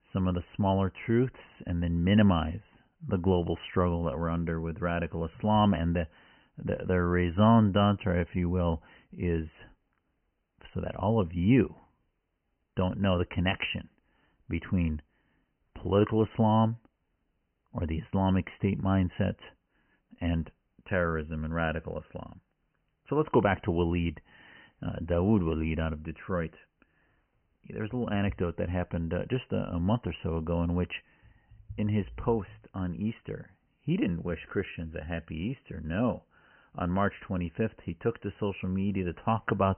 some of the smaller truths and then minimize the global struggle that we're under with radical islam and the the, the raison d'être, if you will, is so that all of you don't know the connection between political Islam or the Islamic state mindset and terrorism and radical Islam. So let's go back to Waleed, uh, Dawood Waleed out of Detroit. There's a little anecdote that happened uh, just a, a month or so ago in which, in his post on Easter, he didn't wish Christians a happy Easter, no. On March 25th, he took to social media to talk